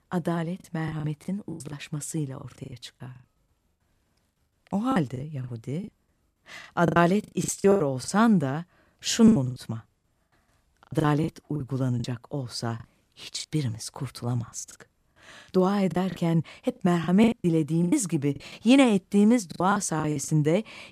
adalet merhametin uzlaşmasıyla ortaya çıkar. O halde Yahudi, adalet istiyor olsan da şunu unutma. Adalet uygulanacak olsa hiçbirimiz kurtulamazdık. Dua ederken hep merhamet dilediğimiz gibi yine ettiğimiz dua sayesinde